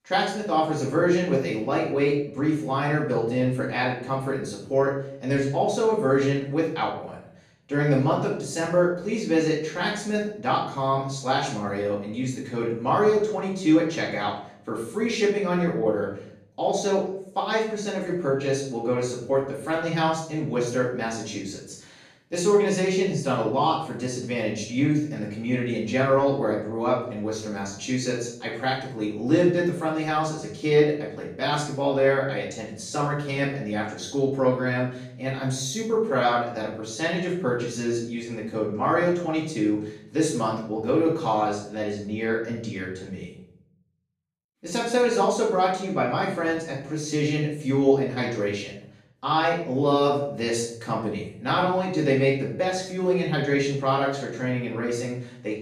Tracksmith offers a version with a lightweight brief liner built in for added comfort and support, and there's also a version without one. During the month of December, please visit tracksmith.com/slash Mario and use the code MARIO22 at checkout for free shipping on your order. Also, 5% of your purchase will go to support the Friendly House in Worcester, Massachusetts. This organization has done a lot for disadvantaged youth and the community in general, where I grew up in Worcester, Massachusetts. I practically lived at the Friendly House as a kid. I played basketball there. I attended summer camp and the after school program. And I'm super proud that a percentage of purchases using the code MARIO22 this month will go to a cause that is near and dear to me. This episode is also brought to you by my friends at Precision Fuel and Hydration. I love this company. Not only do they make the best fueling and hydration products for training and racing, they